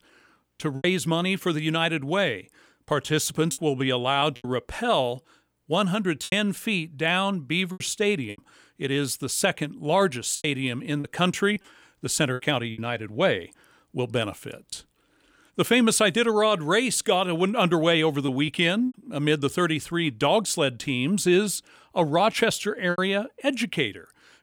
to raise money for the United Way. Participants will be allowed to rappel 110 feet down Beaver Stadium. It is the second-largest stadium in the country. The Center County United Way will benefit. The famous Iditarod race got underway over the weekend. Amid the 33 dog sled teams, is a Rochester-area educator.